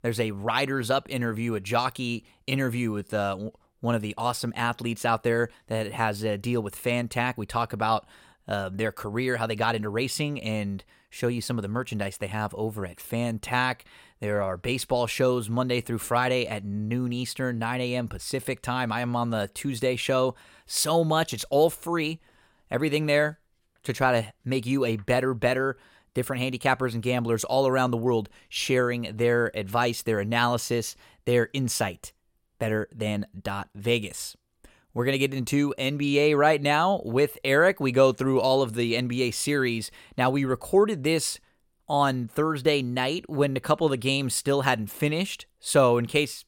there's a riders up interview a jockey interview with uh, one of the awesome athletes out there that has a deal with fantac we talk about uh, their career how they got into racing and show you some of the merchandise they have over at fantac there are baseball shows Monday through Friday at noon Eastern, 9 a.m. Pacific time. I am on the Tuesday show so much. It's all free. Everything there to try to make you a better, better. Different handicappers and gamblers all around the world sharing their advice, their analysis, their insight. Better than Dot Vegas. We're going to get into NBA right now with Eric. We go through all of the NBA series. Now, we recorded this on Thursday night when a couple of the games still hadn't finished so in case